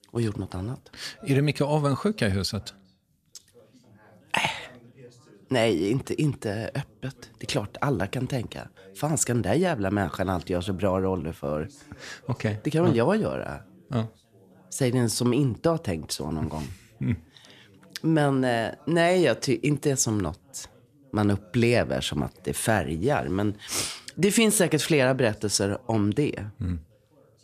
Och gjort något annat. Är det mycket avundsjuka i huset? Nej, inte, inte öppet. Det är klart alla kan tänka. Fan, ska den där jävla människan alltid göra så bra roller för... Okay. Det kan väl ja. jag göra. Ja. Säg den som inte har tänkt så någon mm. gång. Men nej, jag ty- inte är som något man upplever som att det färgar. Men det finns säkert flera berättelser om det. Mm.